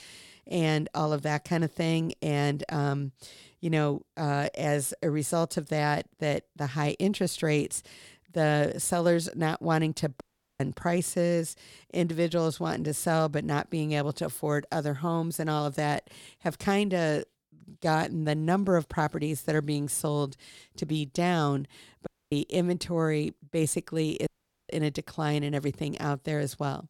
and all of that kind of thing and um, you know uh, as a result of that that the high interest rates the sellers not wanting to budge on prices individuals wanting to sell but not being able to afford other homes and all of that have kind of Gotten the number of properties that are being sold to be down, but inventory basically is in a decline and everything out there as well.